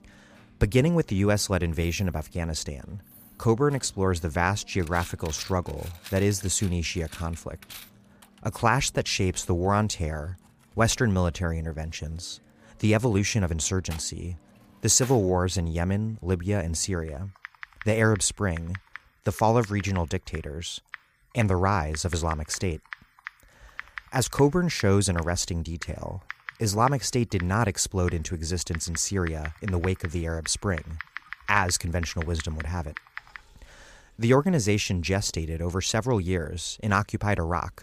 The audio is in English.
Beginning with the US led invasion of Afghanistan, Coburn explores the vast geographical struggle that is the Sunni Shia conflict, a clash that shapes the war on terror, Western military interventions, the evolution of insurgency, the civil wars in Yemen, Libya, and Syria, the Arab Spring, the fall of regional dictators, and the rise of Islamic State. As Coburn shows in arresting detail, Islamic State did not explode into existence in Syria in the wake of the Arab Spring, as conventional wisdom would have it. The organization gestated over several years in occupied Iraq